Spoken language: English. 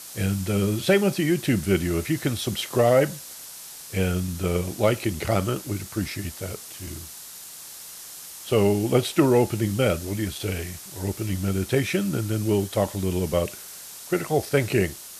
And uh, same with the YouTube video. If you can subscribe and uh, like and comment, we'd appreciate that too. So let's do our opening med. What do you say? Our opening meditation, and then we'll talk a little about critical thinking.